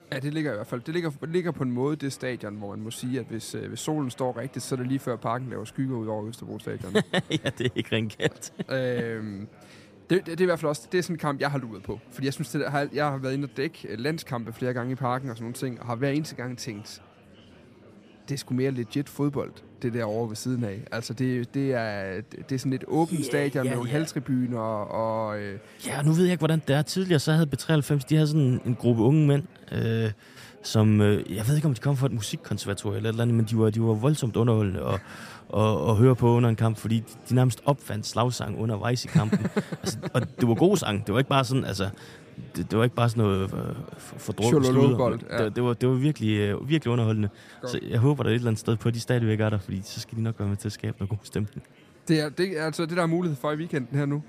Ja, det ligger i hvert fald. Det ligger, ligger på en måde det stadion, hvor man må sige, at hvis, hvis solen står rigtigt, så er det lige før parken laver skygger ud over Østerbro Stadion. ja, det er ikke rent galt. øhm, det, det, det, er i hvert fald også det er sådan en kamp, jeg har luret på. Fordi jeg synes, det er, jeg har været inde og dække landskampe flere gange i parken og sådan nogle ting, og har hver eneste gang tænkt, det er sgu mere legit fodbold det der over ved siden af. Altså, det, det, er, det er sådan et åbent yeah, stadion yeah, med yeah. halvtribuner, og... og øh. Ja, og nu ved jeg ikke, hvordan det er. Tidligere så havde B93, de havde sådan en gruppe unge mænd, øh, som, øh, jeg ved ikke, om de kom fra et musikkonservatorium eller et eller andet, men de var, de var voldsomt underholdende at, og at høre på under en kamp, fordi de, de nærmest opfandt slagsang undervejs i kampen. altså, og det var god sang, det var ikke bare sådan, altså... Det, det, var ikke bare sådan noget for, for drukket ja. det, det var, det var virkelig, virkelig underholdende. Godt. Så jeg håber, der er et eller andet sted på, at de stadigvæk er der, fordi så skal de nok gøre med til at skabe noget god stemning. Det er, det er altså det, der er mulighed for i weekenden her nu,